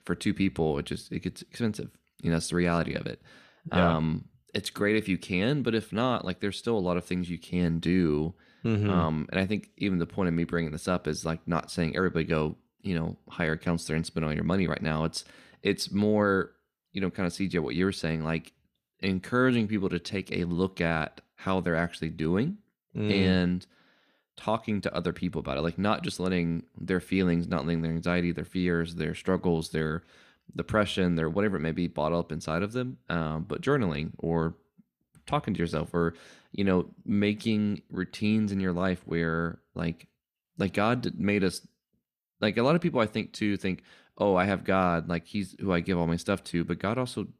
for two people it just it gets expensive you know that's the reality of it yeah. um it's great if you can but if not like there's still a lot of things you can do mm-hmm. um and i think even the point of me bringing this up is like not saying everybody go you know hire a counselor and spend all your money right now it's it's more you know kind of cj what you were saying like encouraging people to take a look at how they're actually doing mm. and Talking to other people about it, like not just letting their feelings, not letting their anxiety, their fears, their struggles, their depression, their whatever it may be, bottled up inside of them, um, but journaling or talking to yourself, or you know, making routines in your life where, like, like God made us, like a lot of people, I think too, think, oh, I have God, like He's who I give all my stuff to, but God also